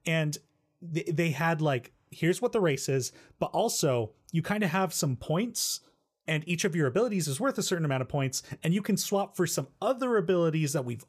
and th- they had like here's what the race is but also you kind of have some points and each of your abilities is worth a certain amount of points and you can swap for some other abilities that we've